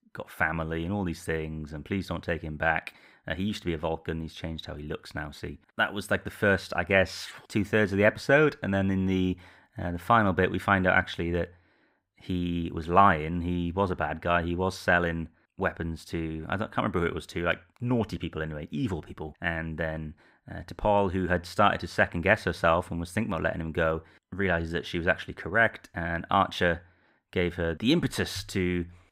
got family and all these things and please don't take him back. Uh, he used to be a Vulcan. He's changed how he looks now. See, that was like the first, I guess, two thirds of the episode. And then in the uh, the final bit, we find out actually that he was lying. He was a bad guy. He was selling weapons to I can't remember who it was to, like naughty people anyway, evil people. And then. Uh, to Paul, who had started to second guess herself and was thinking about letting him go, realised that she was actually correct, and Archer gave her the impetus to